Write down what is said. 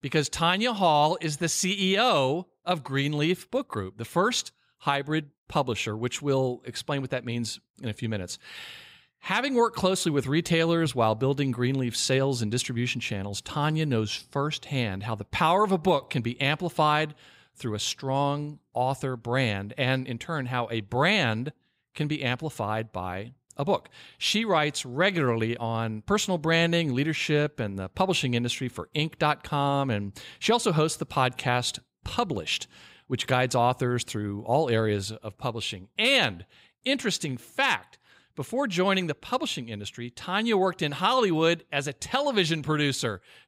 because Tanya Hall is the CEO of Greenleaf Book Group, the first hybrid publisher, which we'll explain what that means in a few minutes. Having worked closely with retailers while building greenleaf sales and distribution channels, Tanya knows firsthand how the power of a book can be amplified through a strong author brand, and in turn, how a brand can be amplified by a book. She writes regularly on personal branding, leadership, and the publishing industry for Inc.com. And she also hosts the podcast Published, which guides authors through all areas of publishing. And interesting fact, before joining the publishing industry, Tanya worked in Hollywood as a television producer.